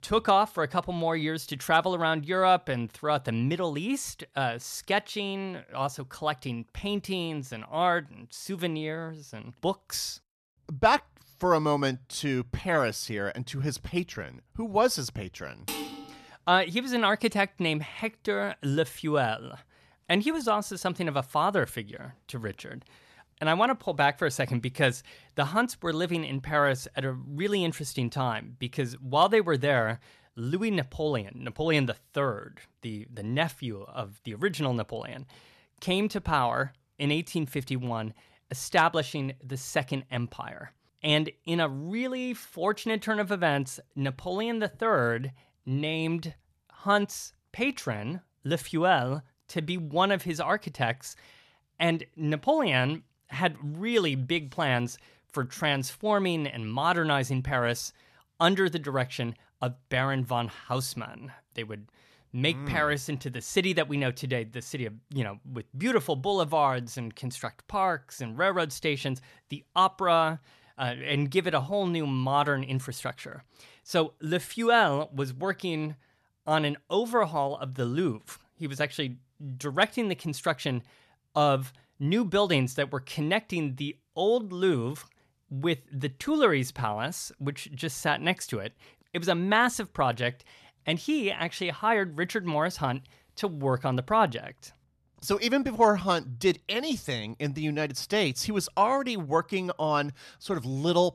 took off for a couple more years to travel around europe and throughout the middle east uh, sketching also collecting paintings and art and souvenirs and books back for a moment to paris here and to his patron who was his patron uh, he was an architect named hector lefuel and he was also something of a father figure to richard and i want to pull back for a second because the hunts were living in paris at a really interesting time because while they were there louis napoleon napoleon iii the, the nephew of the original napoleon came to power in 1851 establishing the second empire and in a really fortunate turn of events, Napoleon III named Hunt's patron Le Lefuel to be one of his architects. And Napoleon had really big plans for transforming and modernizing Paris under the direction of Baron von Hausmann. They would make mm. Paris into the city that we know today—the city of you know, with beautiful boulevards and construct parks and railroad stations, the opera. Uh, and give it a whole new modern infrastructure. So Le Fuel was working on an overhaul of the Louvre. He was actually directing the construction of new buildings that were connecting the old Louvre with the Tuileries Palace, which just sat next to it. It was a massive project, and he actually hired Richard Morris Hunt to work on the project. So, even before Hunt did anything in the United States, he was already working on sort of little